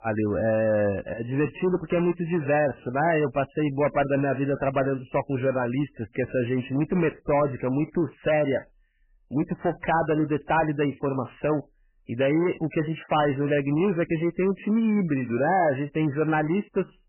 Valeu, é divertido porque é muito diverso, né? Eu passei boa parte da minha vida trabalhando só com jornalistas, que é essa gente muito metódica, muito séria, muito focada no detalhe da informação. E daí, o que a gente faz no Greg News é que a gente tem um time híbrido, né? A gente tem jornalistas